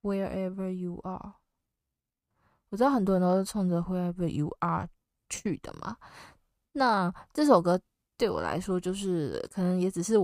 You Are，, you are 我知道很多人都是冲着 Wherever You Are 去的嘛，那这首歌。对我来说，就是可能也只是